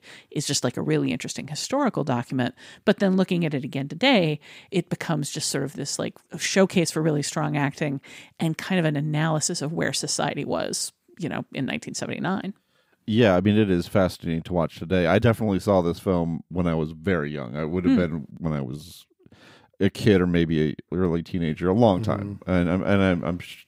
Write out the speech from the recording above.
is just like a really interesting historical document. But then looking at it again today, it becomes just sort of this like a showcase for really strong acting and kind of an analysis of where society was, you know, in 1979. Yeah, I mean, it is fascinating to watch today. I definitely saw this film when I was very young. I would have mm. been when I was. A kid, or maybe a early teenager, a long time, mm-hmm. and i I'm, and I'm,